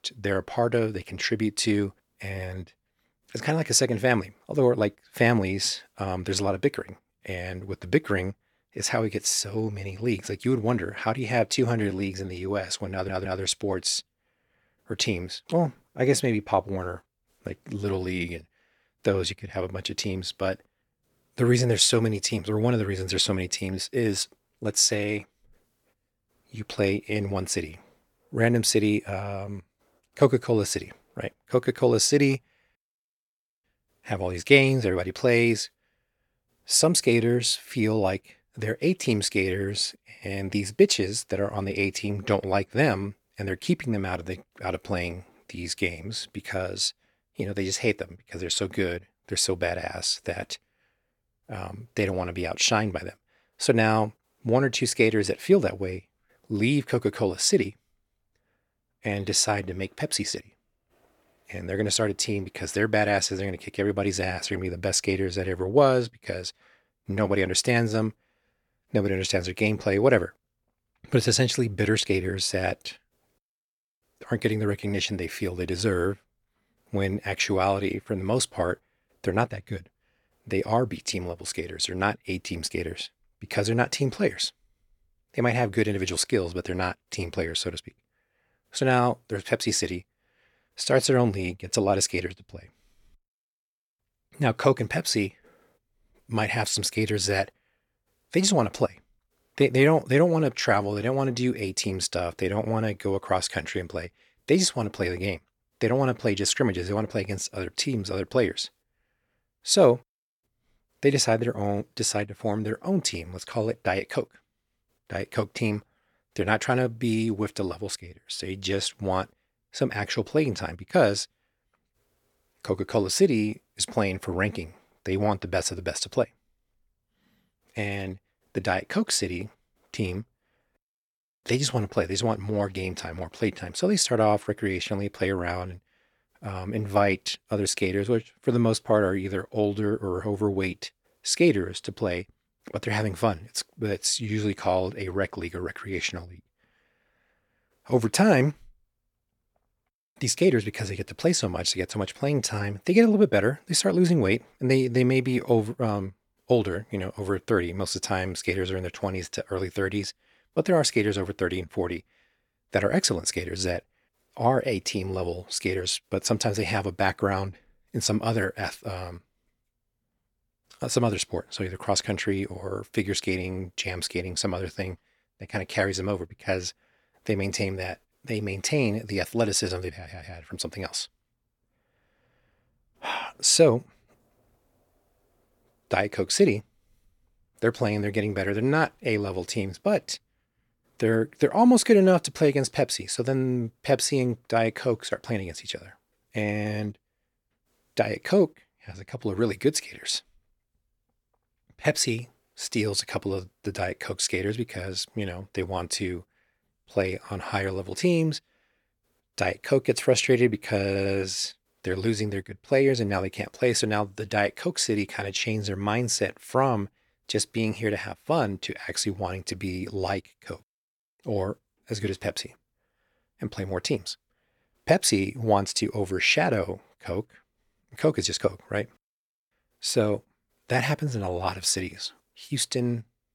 they're a part of they contribute to and it's kind of like a second family although like families um, there's a lot of bickering and with the bickering is how we get so many leagues like you would wonder how do you have 200 leagues in the us when other sports or teams well i guess maybe pop warner like little league and those you could have a bunch of teams but the reason there's so many teams or one of the reasons there's so many teams is let's say you play in one city random city um, coca-cola city right coca-cola city have all these games everybody plays some skaters feel like they're a team skaters and these bitches that are on the a team don't like them and they're keeping them out of the out of playing these games because you know they just hate them because they're so good they're so badass that um, they don't want to be outshined by them. So now, one or two skaters that feel that way leave Coca Cola City and decide to make Pepsi City, and they're going to start a team because they're badasses. They're going to kick everybody's ass. They're going to be the best skaters that ever was because nobody understands them. Nobody understands their gameplay, whatever. But it's essentially bitter skaters that aren't getting the recognition they feel they deserve, when actuality, for the most part, they're not that good. They are B-team-level skaters. They're not A-team skaters because they're not team players. They might have good individual skills, but they're not team players, so to speak. So now there's Pepsi City, starts their own league, gets a lot of skaters to play. Now, Coke and Pepsi might have some skaters that they just want to play. They, they, don't, they don't want to travel. They don't want to do A-team stuff. They don't want to go across country and play. They just want to play the game. They don't want to play just scrimmages. They want to play against other teams, other players. So they decide their own decide to form their own team. Let's call it Diet Coke, Diet Coke team. They're not trying to be with the level skaters. They just want some actual playing time because Coca Cola City is playing for ranking. They want the best of the best to play. And the Diet Coke City team, they just want to play. They just want more game time, more play time. So they start off recreationally, play around. Um, invite other skaters, which for the most part are either older or overweight skaters, to play, but they're having fun. It's, it's usually called a rec league or recreational league. Over time, these skaters, because they get to play so much, they get so much playing time, they get a little bit better. They start losing weight and they they may be over, um, older, you know, over 30. Most of the time, skaters are in their 20s to early 30s, but there are skaters over 30 and 40 that are excellent skaters that. Are a team level skaters, but sometimes they have a background in some other, um, some other sport. So either cross country or figure skating, jam skating, some other thing that kind of carries them over because they maintain that they maintain the athleticism they've had from something else. So Diet Coke City, they're playing, they're getting better. They're not a level teams, but they're, they're almost good enough to play against Pepsi. So then Pepsi and Diet Coke start playing against each other. And Diet Coke has a couple of really good skaters. Pepsi steals a couple of the Diet Coke skaters because, you know, they want to play on higher level teams. Diet Coke gets frustrated because they're losing their good players and now they can't play. So now the Diet Coke City kind of changed their mindset from just being here to have fun to actually wanting to be like Coke. Or as good as Pepsi and play more teams. Pepsi wants to overshadow Coke. Coke is just Coke, right? So that happens in a lot of cities. Houston